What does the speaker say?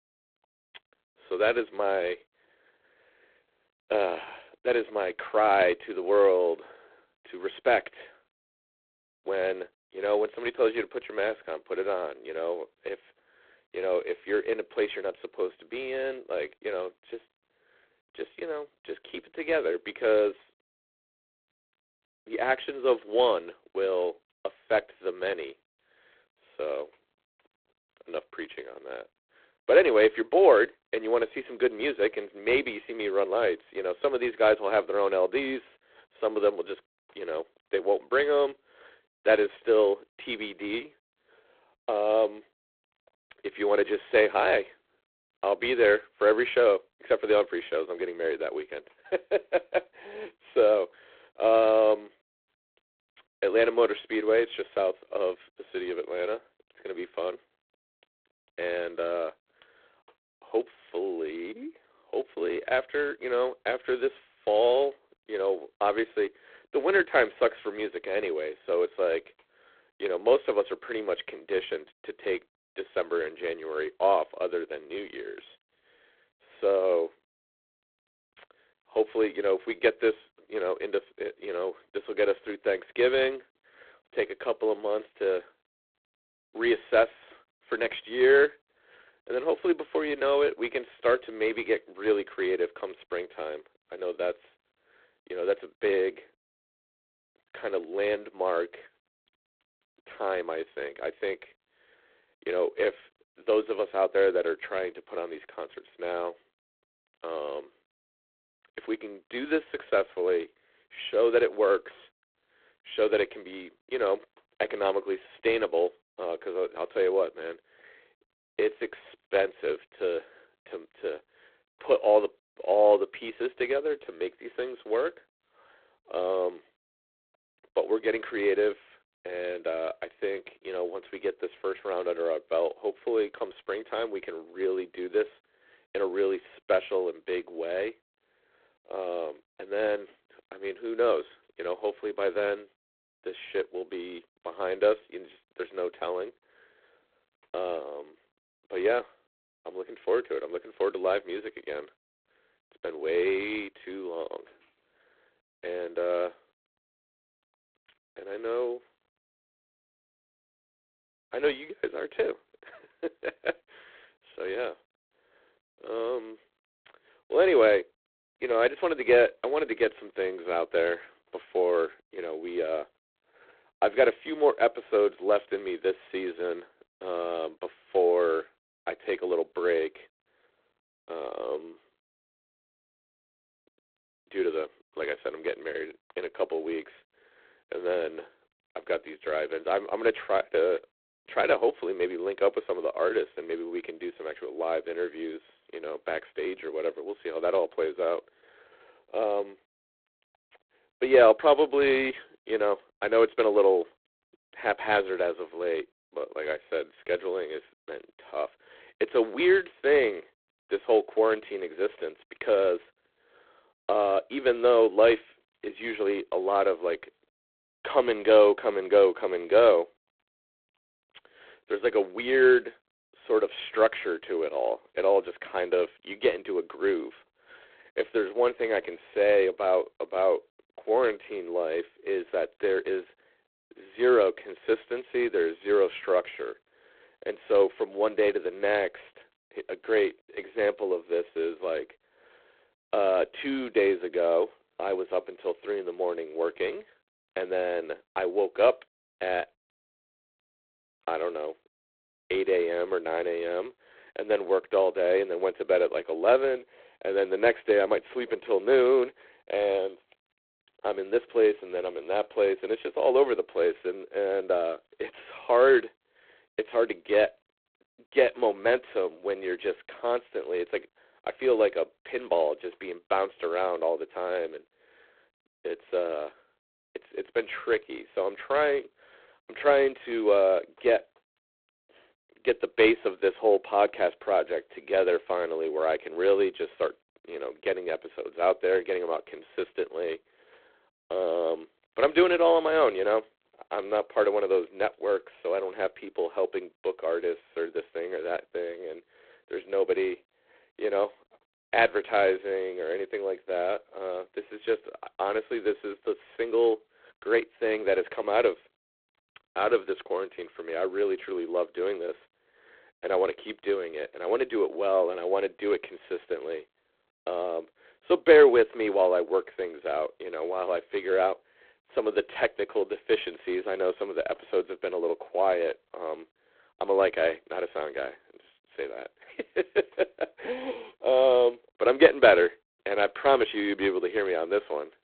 So that is my, uh, that is my cry to the world, to respect. When you know, when somebody tells you to put your mask on, put it on. You know, if you know, if you're in a place you're not supposed to be in, like you know, just just you know just keep it together because the actions of one will affect the many so enough preaching on that but anyway if you're bored and you want to see some good music and maybe see me run lights you know some of these guys will have their own lds some of them will just you know they won't bring them that is still tbd um if you want to just say hi i'll be there for every show except for the unpree shows i'm getting married that weekend so um atlanta motor speedway it's just south of the city of atlanta it's gonna be fun and uh hopefully hopefully after you know after this fall you know obviously the wintertime sucks for music anyway so it's like you know most of us are pretty much conditioned to take December and January off, other than New Year's. So, hopefully, you know, if we get this, you know, into, you know, this will get us through Thanksgiving, It'll take a couple of months to reassess for next year. And then, hopefully, before you know it, we can start to maybe get really creative come springtime. I know that's, you know, that's a big kind of landmark time, I think. I think. You know, if those of us out there that are trying to put on these concerts now, um, if we can do this successfully, show that it works, show that it can be, you know, economically sustainable. Because uh, I'll, I'll tell you what, man, it's expensive to to to put all the all the pieces together to make these things work. Um, but we're getting creative. And uh, I think you know, once we get this first round under our belt, hopefully, come springtime, we can really do this in a really special and big way. Um, and then, I mean, who knows? You know, hopefully, by then, this shit will be behind us. You know, just there's no telling. Um, but yeah, I'm looking forward to it. I'm looking forward to live music again. It's been way too long, and uh and I know. I know you guys are too. so yeah. Um, well anyway, you know, I just wanted to get I wanted to get some things out there before, you know, we uh I've got a few more episodes left in me this season um uh, before I take a little break. Um due to the like I said I'm getting married in a couple of weeks. And then I've got these drive-ins. I'm I'm going to try to Try to hopefully maybe link up with some of the artists and maybe we can do some actual live interviews, you know, backstage or whatever. We'll see how that all plays out. Um, but yeah, I'll probably, you know, I know it's been a little haphazard as of late, but like I said, scheduling has been tough. It's a weird thing, this whole quarantine existence, because uh, even though life is usually a lot of like come and go, come and go, come and go. There's like a weird sort of structure to it all. It all just kind of you get into a groove. If there's one thing I can say about about quarantine life is that there is zero consistency. There's zero structure, and so from one day to the next, a great example of this is like uh, two days ago, I was up until three in the morning working, and then I woke up at. I don't know, eight a.m. or nine a.m. and then worked all day and then went to bed at like eleven. And then the next day I might sleep until noon. And I'm in this place and then I'm in that place and it's just all over the place. And and uh, it's hard, it's hard to get get momentum when you're just constantly. It's like I feel like a pinball just being bounced around all the time. And it's uh, it's it's been tricky. So I'm trying. I'm trying to uh, get get the base of this whole podcast project together finally, where I can really just start, you know, getting episodes out there, getting them out consistently. Um, but I'm doing it all on my own, you know. I'm not part of one of those networks, so I don't have people helping book artists or this thing or that thing. And there's nobody, you know, advertising or anything like that. Uh, this is just honestly, this is the single great thing that has come out of out of this quarantine for me, I really truly love doing this, and I want to keep doing it, and I want to do it well, and I want to do it consistently. Um, so bear with me while I work things out, you know, while I figure out some of the technical deficiencies. I know some of the episodes have been a little quiet. Um, I'm a like guy, not a sound guy. I just say that. um, but I'm getting better, and I promise you, you'll be able to hear me on this one